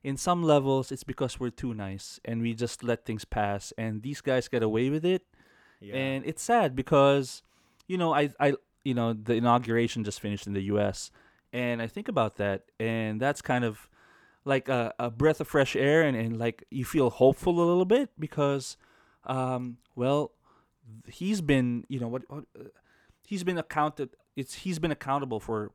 in some levels it's because we're too nice and we just let things pass and these guys get away with it. And it's sad because, you know, I, I, you know, the inauguration just finished in the U.S., and I think about that, and that's kind of like a a breath of fresh air, and and like you feel hopeful a little bit because, um, well, he's been, you know, what what, uh, he's been accounted, it's he's been accountable for